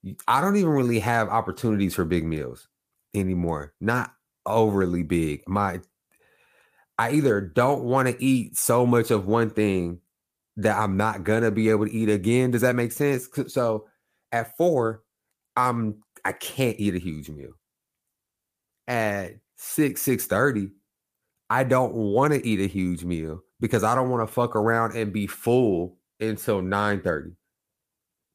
I don't even really have opportunities for big meals anymore. Not overly big. My i either don't want to eat so much of one thing that i'm not gonna be able to eat again does that make sense so at four i'm i can't eat a huge meal at six six thirty i don't want to eat a huge meal because i don't want to fuck around and be full until nine thirty